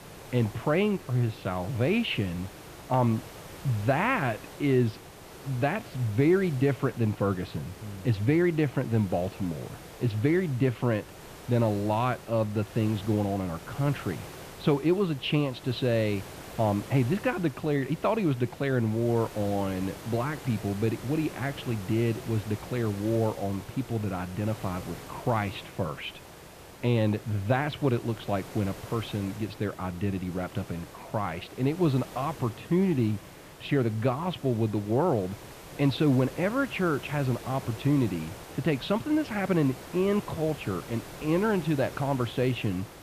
and praying for his salvation um that is, that's very different than Ferguson. Hmm. It's very different than Baltimore. It's very different than a lot of the things going on in our country. So it was a chance to say, um, hey, this guy declared, he thought he was declaring war on black people, but what he actually did was declare war on people that identified with Christ first. And that's what it looks like when a person gets their identity wrapped up in Christ. And it was an opportunity to share the gospel with the world. And so, whenever a church has an opportunity to take something that's happening in culture and enter into that conversation